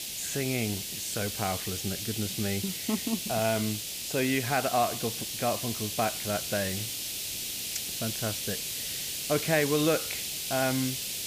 Singing is so powerful, isn't it? Goodness me. um, so you had Art G- Gartfunkel's back that day. Fantastic. Okay. Well, look, um,